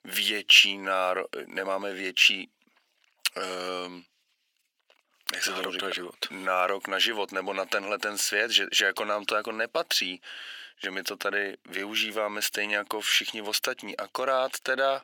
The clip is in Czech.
větší, náro- nemáme větší um, nárok, to říká, na život. nárok na život nebo na tenhle ten svět, že, že jako nám to jako nepatří. Že my to tady využíváme stejně jako všichni ostatní, akorát teda,